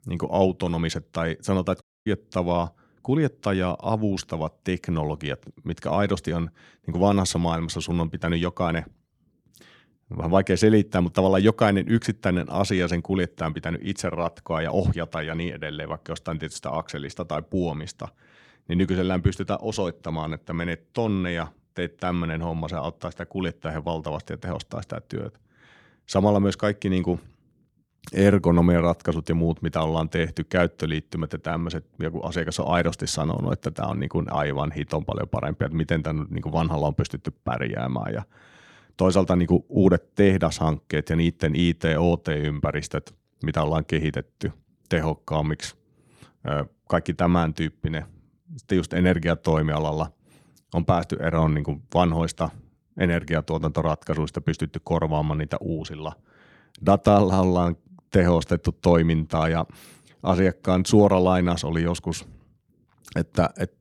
niin autonomiset tai sanotaan, että kuljettavaa, kuljettajaa avustavat teknologiat, mitkä aidosti on niin vanhassa maailmassa sun on pitänyt jokainen vähän vaikea selittää, mutta tavallaan jokainen yksittäinen asia sen kuljettajan pitänyt itse ratkoa ja ohjata ja niin edelleen, vaikka jostain tietystä akselista tai puomista, niin nykyisellään pystytään osoittamaan, että menet tonne ja teet tämmöinen homma, se auttaa sitä kuljettajan valtavasti ja tehostaa sitä työtä. Samalla myös kaikki niin ratkaisut ja muut, mitä ollaan tehty, käyttöliittymät ja tämmöiset, ja kun asiakas on aidosti sanonut, että tämä on niin kuin aivan hiton paljon parempi, että miten tämän niin kuin vanhalla on pystytty pärjäämään ja toisaalta niin uudet tehdashankkeet ja niiden IT-OT-ympäristöt, mitä ollaan kehitetty tehokkaammiksi. Kaikki tämän tyyppinen. Sitten just energiatoimialalla on päästy eroon niin vanhoista energiatuotantoratkaisuista, pystytty korvaamaan niitä uusilla. Datalla ollaan tehostettu toimintaa ja asiakkaan suora oli joskus – että, että,